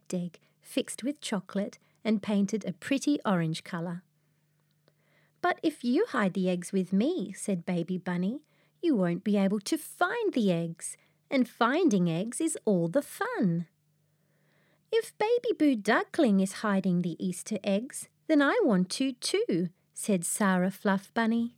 egg fixed with chocolate and painted a pretty orange color. But if you hide the eggs with me, said Baby Bunny, you won't be able to find the eggs and finding eggs is all the fun. If baby Boo Duckling is hiding the Easter eggs, then I want to, too, said Sarah Fluff Bunny.